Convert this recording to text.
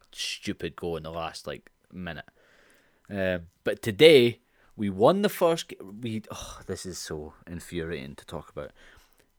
stupid goal in the last like minute. Um, uh, but today we won the first. Game. We oh, this is so infuriating to talk about.